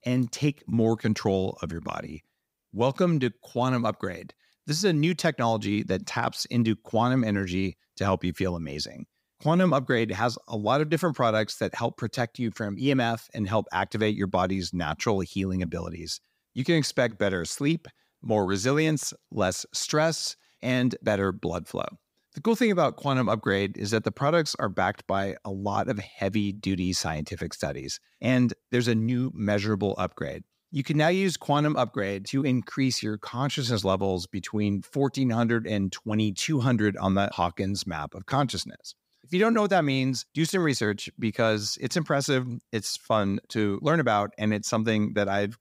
and take more control of your body? Welcome to Quantum Upgrade. This is a new technology that taps into quantum energy to help you feel amazing. Quantum Upgrade has a lot of different products that help protect you from EMF and help activate your body's natural healing abilities. You can expect better sleep, more resilience, less stress, and better blood flow. The cool thing about Quantum Upgrade is that the products are backed by a lot of heavy duty scientific studies, and there's a new measurable upgrade. You can now use Quantum Upgrade to increase your consciousness levels between 1400 and 2200 on the Hawkins map of consciousness if you don't know what that means do some research because it's impressive it's fun to learn about and it's something that i've